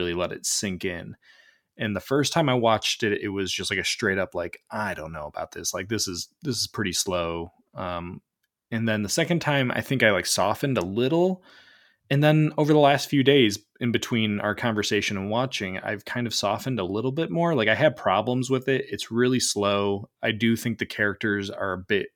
let it sink in and the first time i watched it it was just like a straight up like i don't know about this like this is this is pretty slow um and then the second time i think i like softened a little and then over the last few days in between our conversation and watching i've kind of softened a little bit more like i have problems with it it's really slow i do think the characters are a bit